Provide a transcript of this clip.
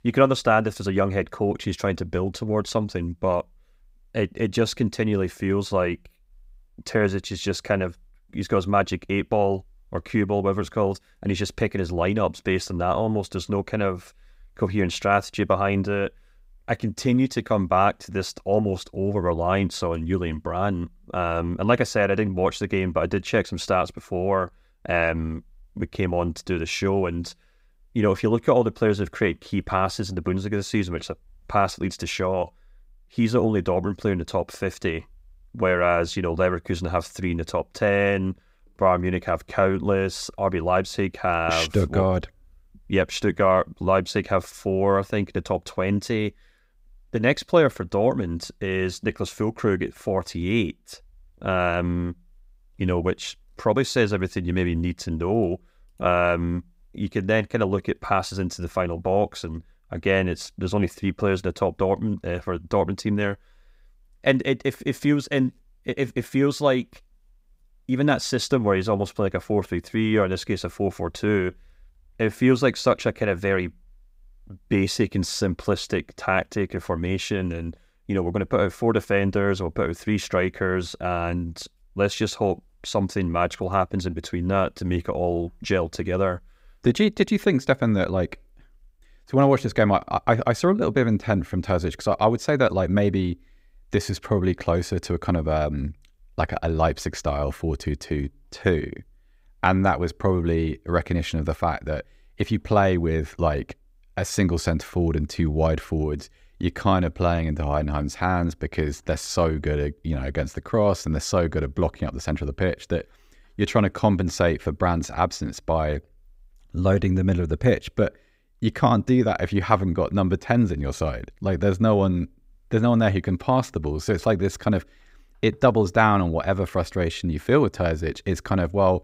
You can understand if there's a young head coach he's trying to build towards something, but it it just continually feels like Terzic is just kind of he's got his magic eight ball. Or Kubel, whatever it's called, and he's just picking his lineups based on that. Almost there's no kind of coherent strategy behind it. I continue to come back to this almost over reliance on Julian Brand. Um, and like I said, I didn't watch the game, but I did check some stats before um, we came on to do the show. And you know, if you look at all the players who've created key passes in the Bundesliga this season, which is a pass that leads to shot, he's the only Dortmund player in the top fifty. Whereas you know Leverkusen have three in the top ten. Bayern Munich have countless, RB Leipzig have Stuttgart. Well, yep, Stuttgart Leipzig have four, I think, in the top twenty. The next player for Dortmund is Nicholas Fulkrug at 48. Um, you know, which probably says everything you maybe need to know. Um, you can then kind of look at passes into the final box, and again, it's there's only three players in the top Dortmund uh, for the Dortmund team there. And it it, it feels and it, it feels like even that system where he's almost like a 4 3 3, or in this case, a 4 4 2, it feels like such a kind of very basic and simplistic tactic of formation. And, you know, we're going to put out four defenders, or will put out three strikers, and let's just hope something magical happens in between that to make it all gel together. Did you, did you think, Stefan, that like, so when I watched this game, I, I, I saw a little bit of intent from Terzich, because I, I would say that like maybe this is probably closer to a kind of, um, like a leipzig style 4222 and that was probably a recognition of the fact that if you play with like a single centre forward and two wide forwards you're kind of playing into heidenheim's hands because they're so good at you know against the cross and they're so good at blocking up the centre of the pitch that you're trying to compensate for Brandt's absence by loading the middle of the pitch but you can't do that if you haven't got number 10s in your side like there's no one there's no one there who can pass the ball so it's like this kind of it doubles down on whatever frustration you feel with Terzic. It's kind of, well,